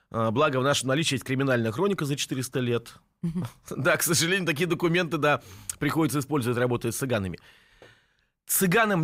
Благо в нашем наличии есть криминальная хроника за 400 лет Да, к сожалению, такие документы, да, приходится использовать, работая с цыганами Цыганам